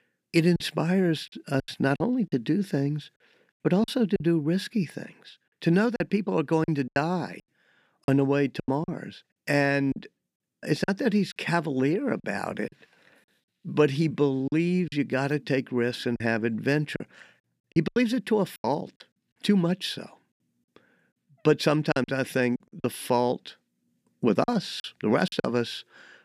it inspires us not only to do things, but also to do risky things, to know that people are going to die on the way to Mars. And it's not that he's cavalier about it, but he believes you got to take risks and have adventure. He believes it to a fault, too much so but sometimes i think the fault with us the rest of us